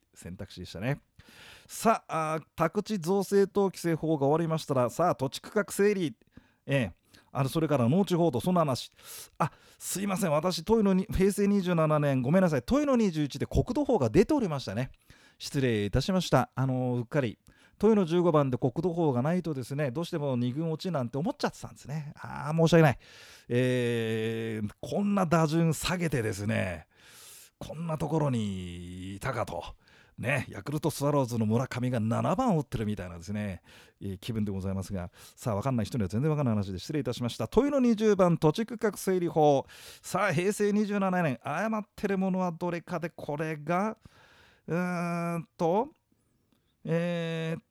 選択肢でしたね。さあ,あ宅地造成等規制法が終わりましたらさあ土地区画整理。ええあれそれから農地報道、その話あ、あすいません、私、トイのに平成27年、ごめんなさい、トイの21で国土法が出ておりましたね、失礼いたしました、あのうっかり、トイの15番で国土法がないとですね、どうしても2軍落ちなんて思っちゃってたんですね、ああ、申し訳ない、えー、こんな打順下げてですね、こんなところにいたかと。ね、ヤクルトスワローズの村上が7番を打ってるみたいなんですねいい気分でございますがさあ分かんない人には全然分かんない話で失礼いたしました。問いの20番「土地区画整理法」さあ平成27年誤ってるものはどれかでこれがうんと、えー